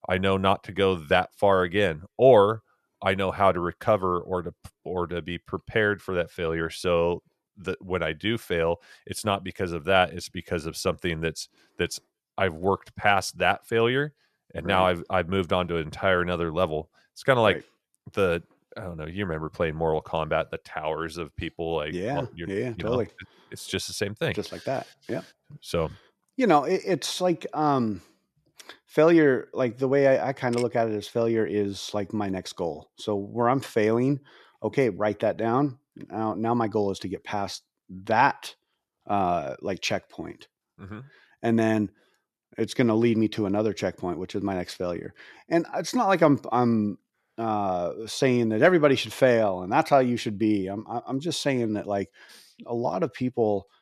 I know not to go that far again, or I know how to recover, or to or to be prepared for that failure. So that when I do fail, it's not because of that. It's because of something that's that's I've worked past that failure, and right. now I've I've moved on to an entire another level. It's kind of like right. the. I don't know. You remember playing Mortal Kombat? The towers of people, like yeah, well, yeah, you yeah know, totally. It's just the same thing, just like that. Yeah. So you know, it, it's like um, failure. Like the way I, I kind of look at it is, failure is like my next goal. So where I'm failing, okay, write that down. Now, now my goal is to get past that uh, like checkpoint, mm-hmm. and then it's going to lead me to another checkpoint, which is my next failure. And it's not like I'm I'm. Uh, saying that everybody should fail, and that's how you should be. I'm, I'm just saying that like a lot of people,